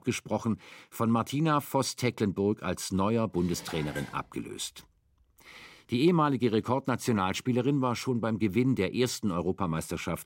von Martina Voss-Tecklenburg als neuer Bundestrainerin abgelöst. Die ehemalige Rekordnationalspielerin war schon beim Gewinn der ersten